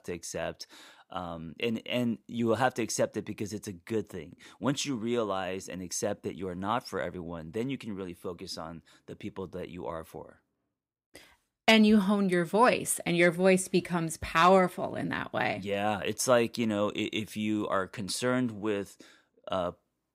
to accept um, and and you will have to accept it because it's a good thing. Once you realize and accept that you are not for everyone, then you can really focus on the people that you are for. And you hone your voice and your voice becomes powerful in that way. Yeah, it's like, you know, if, if you are concerned with uh